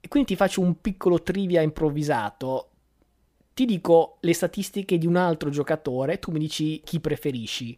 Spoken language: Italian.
E quindi ti faccio un piccolo trivia improvvisato, ti dico le statistiche di un altro giocatore, tu mi dici chi preferisci,